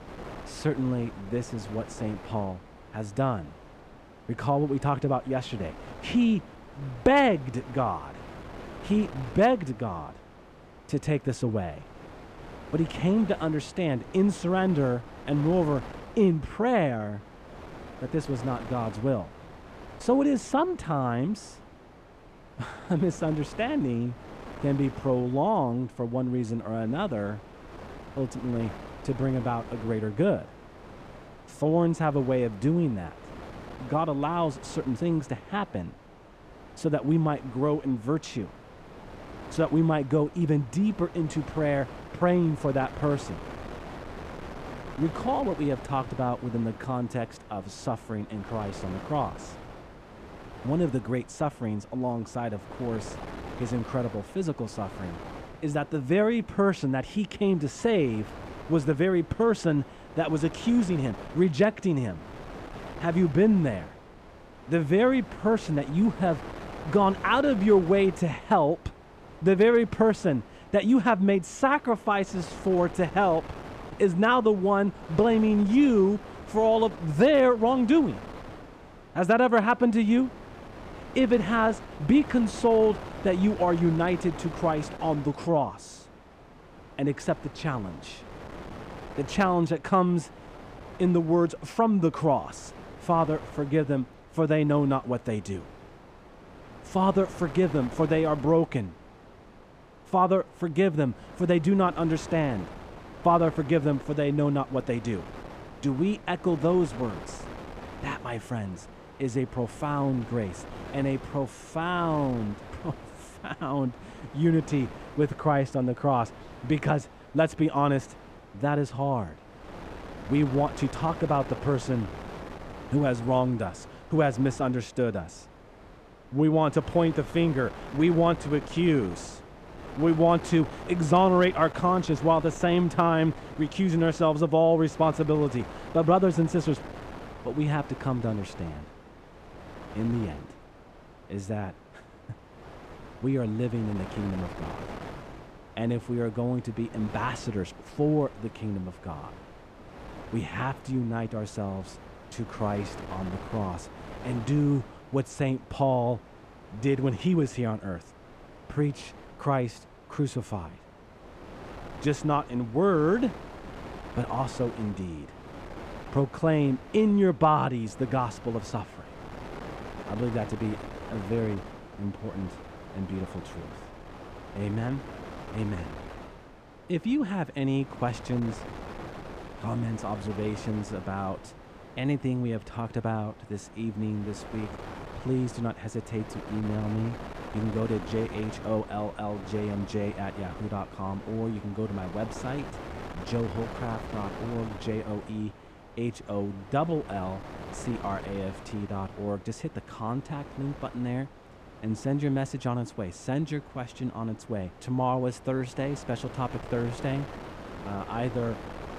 Certainly, this is what St. Paul has done. Recall what we talked about yesterday. He begged God. He begged God to take this away. But he came to understand in surrender and moreover in prayer that this was not God's will. So it is sometimes a misunderstanding can be prolonged for one reason or another, ultimately to bring about a greater good. Thorns have a way of doing that. God allows certain things to happen so that we might grow in virtue, so that we might go even deeper into prayer, praying for that person. Recall what we have talked about within the context of suffering in Christ on the cross. One of the great sufferings, alongside, of course, his incredible physical suffering, is that the very person that he came to save was the very person that was accusing him, rejecting him. Have you been there? The very person that you have gone out of your way to help, the very person that you have made sacrifices for to help, is now the one blaming you for all of their wrongdoing. Has that ever happened to you? If it has, be consoled that you are united to Christ on the cross and accept the challenge, the challenge that comes in the words from the cross. Father, forgive them for they know not what they do. Father, forgive them for they are broken. Father, forgive them for they do not understand. Father, forgive them for they know not what they do. Do we echo those words? That, my friends, is a profound grace and a profound, profound unity with Christ on the cross. Because let's be honest, that is hard. We want to talk about the person. Who has wronged us, who has misunderstood us? We want to point the finger. We want to accuse. We want to exonerate our conscience while at the same time recusing ourselves of all responsibility. But, brothers and sisters, what we have to come to understand in the end is that we are living in the kingdom of God. And if we are going to be ambassadors for the kingdom of God, we have to unite ourselves. To Christ on the cross and do what St. Paul did when he was here on earth. Preach Christ crucified. Just not in word, but also in deed. Proclaim in your bodies the gospel of suffering. I believe that to be a very important and beautiful truth. Amen. Amen. If you have any questions, comments, observations about anything we have talked about this evening this week please do not hesitate to email me you can go to j-h-o-l-l-j-m-j at yahoo.com or you can go to my website joeholcraft.org j-o-e-h-o-l-l-c-r-a-f-t.org just hit the contact link button there and send your message on its way send your question on its way tomorrow is thursday special topic thursday uh, either